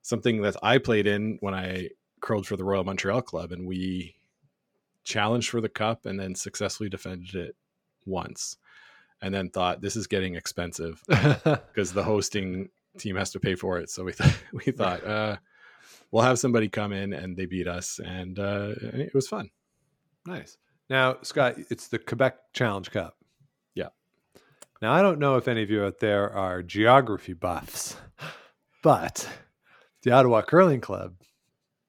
something that i played in when i curled for the royal montreal club and we challenged for the cup and then successfully defended it once and then thought this is getting expensive because the hosting team has to pay for it so we thought we thought uh, we'll have somebody come in and they beat us and uh, it was fun nice now scott it's the quebec challenge cup now, I don't know if any of you out there are geography buffs, but the Ottawa Curling Club,